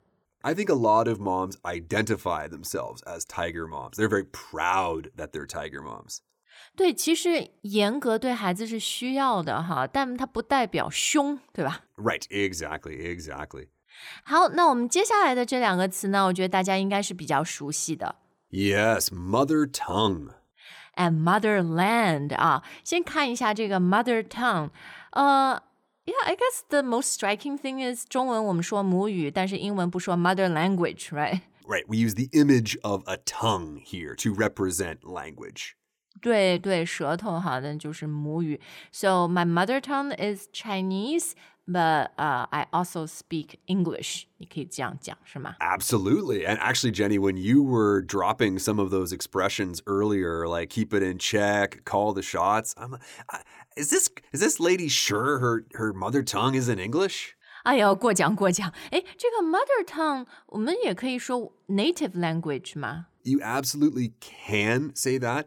I think a lot of moms identify themselves as tiger moms. They're very proud that they're tiger moms. 对,其实严格对孩子是需要的,但它不代表凶,对吧? Right, exactly, exactly. 好,那我们接下来的这两个词呢,我觉得大家应该是比较熟悉的。Yes, mother tongue. And mother land. 啊, mother tongue。Yeah, uh, I guess the most striking thing is 中文我们说母语,但是英文不说 mother language, right? Right, we use the image of a tongue here to represent language. 对对舌头好像就是母语. so my mother tongue is chinese but uh, i also speak english 你可以这样讲,是吗? absolutely and actually jenny when you were dropping some of those expressions earlier like keep it in check call the shots I'm, uh, is, this, is this lady sure her, her mother tongue is in english 哎呦,过奖,过奖。诶, tongue, you absolutely can say that